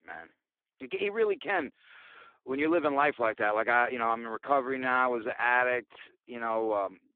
man. He really can. When you're living life like that, like I, you know, I'm in recovery now. I was an addict. You know, um,